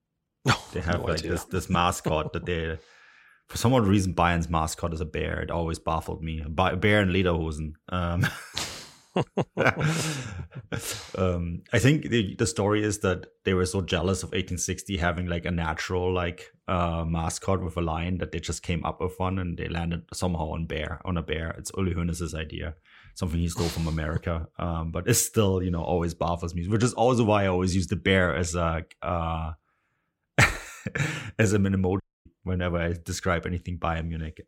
oh, they have no like this, this mascot that they for some odd reason Bayern's mascot is a bear it always baffled me a bear in lederhosen um yeah. um, I think the the story is that they were so jealous of 1860 having like a natural like uh, mascot with a lion that they just came up with one and they landed somehow on bear on a bear. It's Uli Hoeneß's idea, something he stole from America. Um, but it still you know always baffles me, which is also why I always use the bear as a uh, as a emoji whenever I describe anything by Munich